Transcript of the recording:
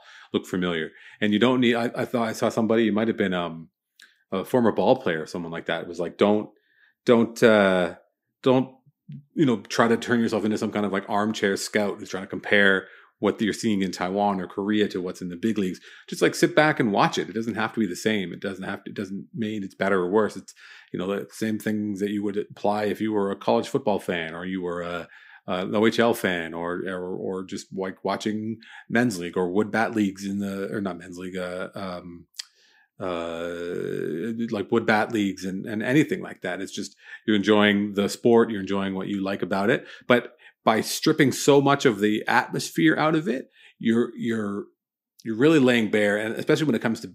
look familiar. And you don't need, I, I thought I saw somebody, you might have been um a former ball player or someone like that. It was like, don't, don't, uh don't, you know, try to turn yourself into some kind of like armchair scout who's trying to compare what you're seeing in Taiwan or Korea to what's in the big leagues. Just like sit back and watch it. It doesn't have to be the same. It doesn't have to it doesn't mean it's better or worse. It's, you know, the same things that you would apply if you were a college football fan or you were a, a OHL fan or, or or just like watching men's league or wood bat leagues in the or not men's league, uh um uh like wood bat leagues and, and anything like that. It's just you're enjoying the sport, you're enjoying what you like about it. But by stripping so much of the atmosphere out of it, you're you're you're really laying bare, and especially when it comes to,